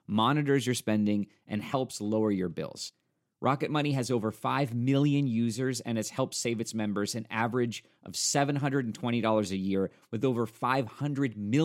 monitors your spending, and helps lower your bills. Rocket Money has over five million users and has helped save its members an average of seven hundred and twenty dollars a year, with over five hundred